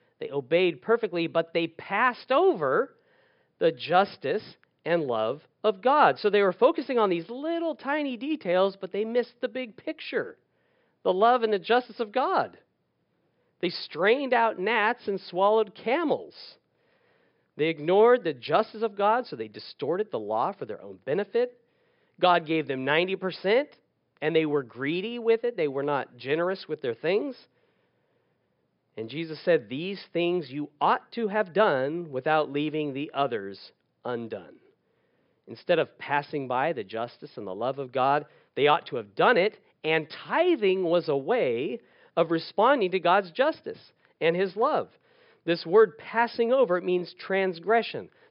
they obeyed perfectly, but they passed over the justice. And love of God. So they were focusing on these little tiny details, but they missed the big picture the love and the justice of God. They strained out gnats and swallowed camels. They ignored the justice of God, so they distorted the law for their own benefit. God gave them 90%, and they were greedy with it. They were not generous with their things. And Jesus said, These things you ought to have done without leaving the others undone. Instead of passing by the justice and the love of God, they ought to have done it. And tithing was a way of responding to God's justice and his love. This word passing over it means transgression.